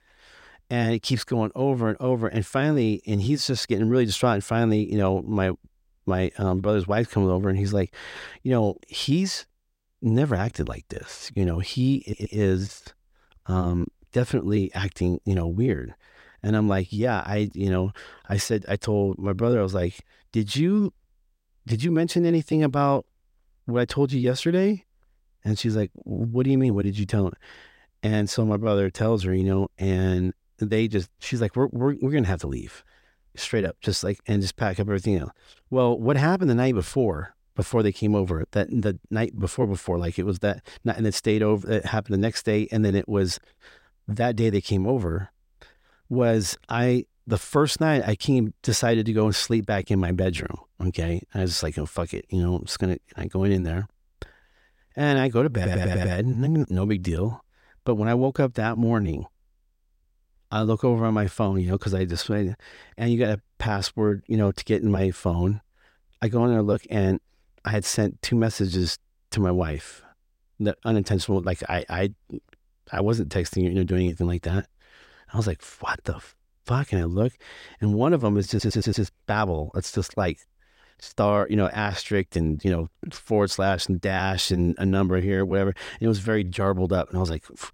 and it keeps going over and over and finally, and he's just getting really distraught and finally, you know, my my um, brother's wife comes over and he's like you know he's never acted like this you know he is um, definitely acting you know weird and i'm like yeah i you know i said i told my brother i was like did you did you mention anything about what i told you yesterday and she's like what do you mean what did you tell him and so my brother tells her you know and they just she's like we're, we're, we're gonna have to leave Straight up, just like, and just pack up everything. Up. Well, what happened the night before, before they came over, that the night before, before, like it was that night, and it stayed over, it happened the next day, and then it was that day they came over. Was I, the first night I came, decided to go and sleep back in my bedroom. Okay. And I was just like, oh, fuck it. You know, I'm just going to, I go in there and I go to bed, and no big deal. But when I woke up that morning, I look over on my phone, you know, cause I just and you got a Password, you know, to get in my phone, I go in there and look, and I had sent two messages to my wife, that unintentional. Like I, I, I wasn't texting her, you know, doing anything like that. And I was like, what the fuck? And I look, and one of them is just babble. It's just like star, you know, asterisk, and you know, forward slash and dash and a number here, whatever. And it was very jarbled up. And I was like,